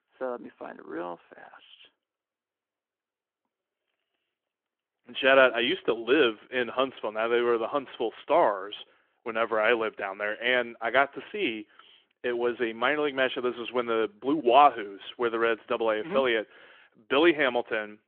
so let me find it real fast Shout out, I used to live in Huntsville. Now they were the Huntsville Stars whenever I lived down there. And I got to see it was a minor league matchup. This was when the Blue Wahoos were the Reds' AA affiliate. Mm-hmm. Billy Hamilton